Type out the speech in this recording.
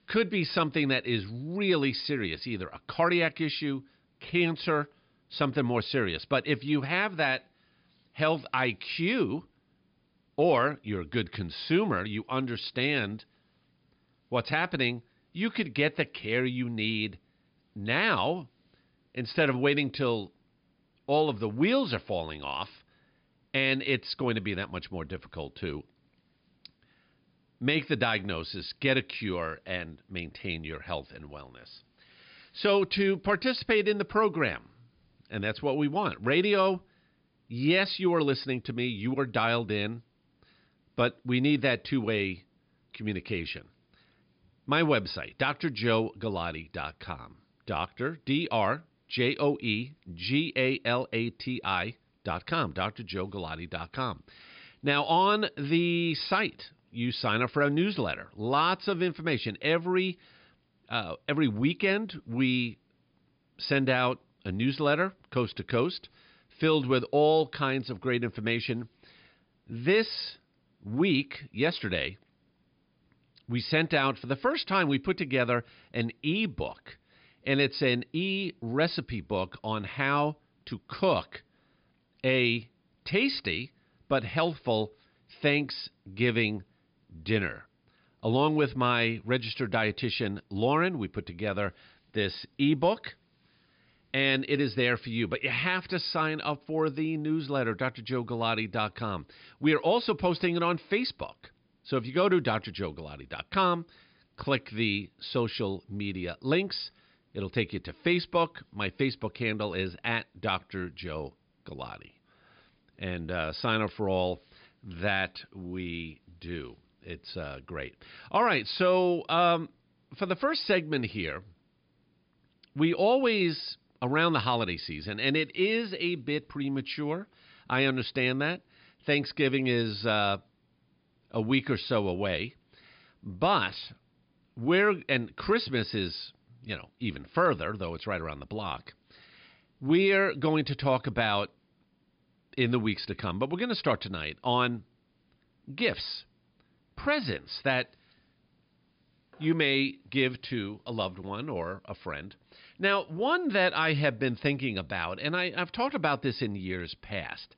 could be something that is really serious either a cardiac issue cancer something more serious but if you have that health iq or you're a good consumer, you understand what's happening, you could get the care you need now instead of waiting till all of the wheels are falling off. And it's going to be that much more difficult to make the diagnosis, get a cure, and maintain your health and wellness. So, to participate in the program, and that's what we want radio, yes, you are listening to me, you are dialed in. But we need that two way communication. My website, drjoegalati.com. Dr. D R J O E G A L A T I.com. Drjoegalati.com. Now, on the site, you sign up for a newsletter. Lots of information. Every uh, Every weekend, we send out a newsletter, coast to coast, filled with all kinds of great information. This. Week yesterday, we sent out for the first time we put together an e book, and it's an e recipe book on how to cook a tasty but healthful Thanksgiving dinner. Along with my registered dietitian, Lauren, we put together this e book and it is there for you but you have to sign up for the newsletter drjoegalati.com we are also posting it on facebook so if you go to drjoegalati.com click the social media links it'll take you to facebook my facebook handle is at drjoegalati and uh, sign up for all that we do it's uh, great all right so um, for the first segment here we always Around the holiday season, and it is a bit premature. I understand that. Thanksgiving is uh, a week or so away, but we're, and Christmas is, you know, even further, though it's right around the block. We're going to talk about in the weeks to come, but we're going to start tonight on gifts, presents that you may give to a loved one or a friend now one that i have been thinking about and I, i've talked about this in years past